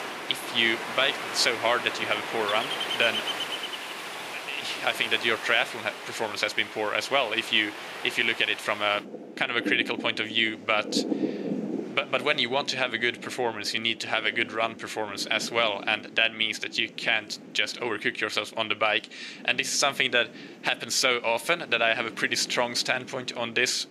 if you bike so hard that you have a poor run, then I think that your triathlon performance has been poor as well. If you if you look at it from a kind of a critical point of view, but but, but when you want to have a good performance you need to have a good run performance as well and that means that you can't just overcook yourself on the bike and this is something that happens so often that I have a pretty strong standpoint on this